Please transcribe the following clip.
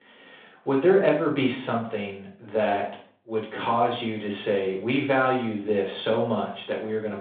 would there ever be something that would cause you to say we value this so much that we are going to